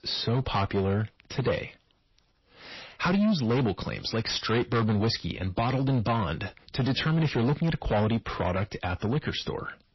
so popular today. How to use label claims like straight bourbon whiskey and bottled in bond to determine if you're looking at a quality product at the liquor store.